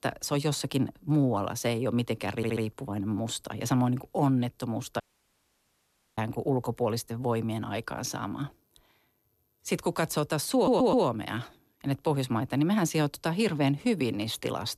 se on jossakin muualla, se ei ole mitenkään riippuvainen musta. Ja samoin niin onnettomuus tai ikään kuin ulkopuolisten voimien aikaan Sitten kun katsotaan Suomea ja näitä pohjoismaita, niin mehän sijoitetaan hirveän hyvin niissä